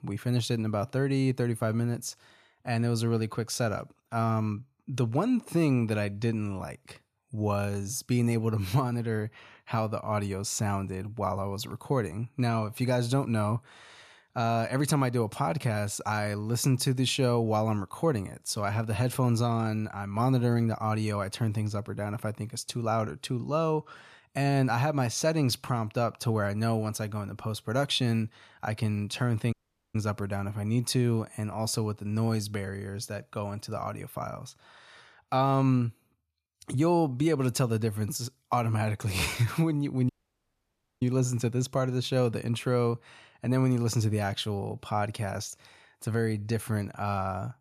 we finished it in about 30 35 minutes and it was a really quick setup um the one thing that i didn't like was being able to monitor how the audio sounded while I was recording. Now, if you guys don't know, uh, every time I do a podcast, I listen to the show while I'm recording it. So I have the headphones on, I'm monitoring the audio, I turn things up or down if I think it's too loud or too low. And I have my settings prompt up to where I know once I go into post production, I can turn things up or down if I need to. And also with the noise barriers that go into the audio files, um, you'll be able to tell the difference. Automatically, when you when you listen to this part of the show, the intro, and then when you listen to the actual podcast, it's a very different uh,